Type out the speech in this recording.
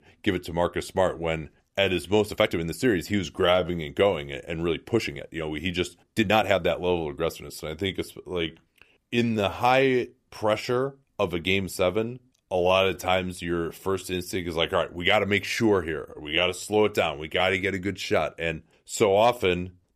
give it to Marcus Smart when at his most effective in the series, he was grabbing and going and really pushing it. You know, he just did not have that level of aggressiveness. And I think it's like in the high pressure of a game seven, a lot of times your first instinct is like, all right, we got to make sure here. We got to slow it down. We got to get a good shot. And so often,